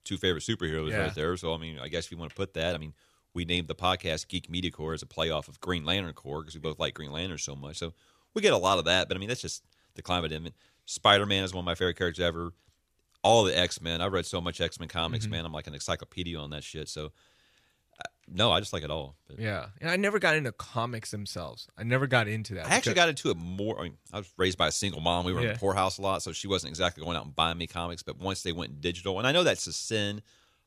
two favorite superheroes yeah. right there so i mean i guess if you want to put that i mean we named the podcast geek media core as a playoff of green lantern core because we both like green lantern so much so we get a lot of that but i mean that's just the climate in spider-man is one of my favorite characters ever all the X Men. I've read so much X Men comics, mm-hmm. man. I'm like an encyclopedia on that shit. So, no, I just like it all. But, yeah. And I never got into comics themselves. I never got into that. I because, actually got into it more. I, mean, I was raised by a single mom. We were yeah. in the poorhouse a lot. So, she wasn't exactly going out and buying me comics. But once they went digital, and I know that's a sin